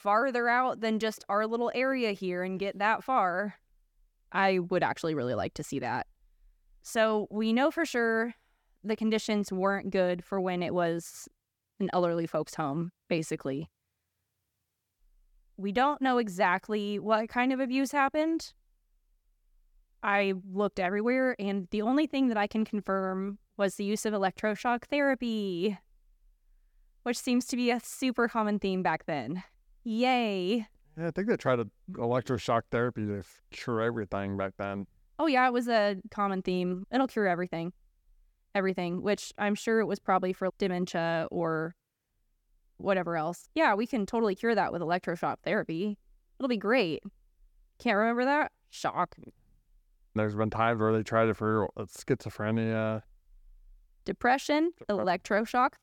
farther out than just our little area here and get that far, I would actually really like to see that. So, we know for sure the conditions weren't good for when it was an elderly folks' home, basically. We don't know exactly what kind of abuse happened. I looked everywhere, and the only thing that I can confirm was the use of electroshock therapy, which seems to be a super common theme back then. Yay! Yeah, I think they tried to electroshock therapy to cure everything back then. Oh, yeah, it was a common theme. It'll cure everything. Everything, which I'm sure it was probably for dementia or whatever else. Yeah, we can totally cure that with electroshock therapy. It'll be great. Can't remember that? Shock. There's been times where they tried it for schizophrenia, depression, depression. electroshock